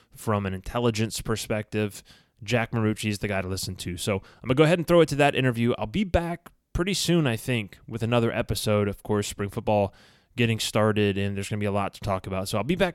from an intelligence perspective, Jack Marucci is the guy to listen to. So, I'm gonna go ahead and throw it to that interview. I'll be back. Pretty soon, I think, with another episode. Of course, spring football getting started, and there's going to be a lot to talk about. So I'll be